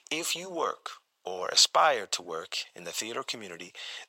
If you work, or aspire to work in the theater community